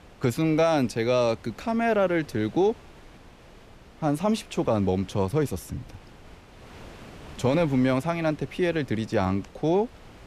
그 순간 제가 그 카메라를 들고 한 30초간 멈춰 서 있었습니다. 저는 분명 상인한테 피해를 드리지 않고